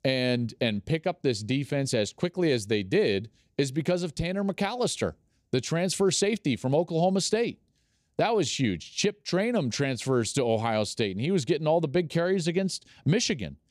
and, and pick up this defense as quickly as they did is because of Tanner McAllister, the transfer safety from Oklahoma State. That was huge. Chip Trainum transfers to Ohio State, and he was getting all the big carries against Michigan.